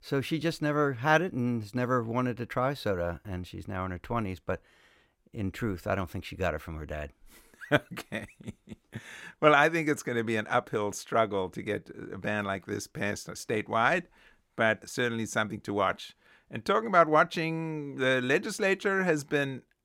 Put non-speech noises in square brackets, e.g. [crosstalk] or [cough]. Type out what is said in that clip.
so she just never had it and has never wanted to try soda, and she's now in her twenties, but in truth i don't think she got it from her dad okay [laughs] well i think it's going to be an uphill struggle to get a ban like this passed statewide but certainly something to watch and talking about watching the legislature has been